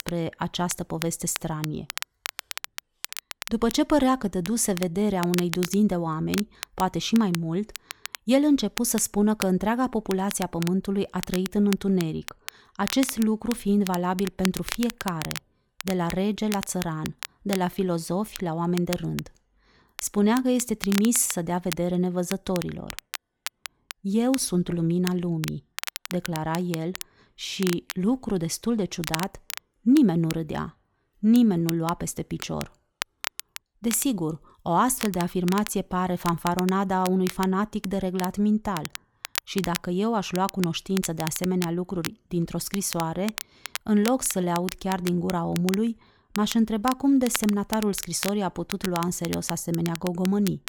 această poveste stranie. După ce părea că dăduse vederea unei duzini de oameni, poate și mai mult, el început să spună că întreaga populație a pământului a trăit în întuneric, acest lucru fiind valabil pentru fiecare, de la rege la țăran, de la filozofi la oameni de rând. Spunea că este trimis să dea vedere nevăzătorilor. Eu sunt lumina lumii, declara el, și, lucru destul de ciudat, nimeni nu râdea, nimeni nu lua peste picior. Desigur, o astfel de afirmație pare fanfaronada a unui fanatic de reglat mental, și dacă eu aș lua cunoștință de asemenea lucruri dintr-o scrisoare, în loc să le aud chiar din gura omului, m-aș întreba cum desemnatarul scrisorii a putut lua în serios asemenea gogomânii.